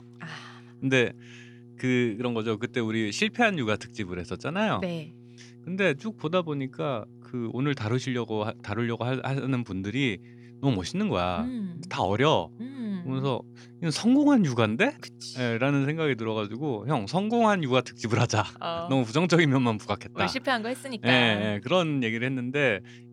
아. 근데 그~ 그런 거죠 그때 우리 실패한 육아 특집을 했었잖아요 네. 근데 쭉 보다 보니까 그~ 오늘 다루시려고 하, 다루려고 하, 하는 분들이 너무 멋있는 거야. 음. 다 어려. 음. 그러면서 이건 성공한 유가인데라는 생각이 들어가지고 형 성공한 유가 특집을 하자. 어. 너무 부정적인 면만 부각했다. 날 실패한 거 했으니까. 에, 에, 그런 얘기를 했는데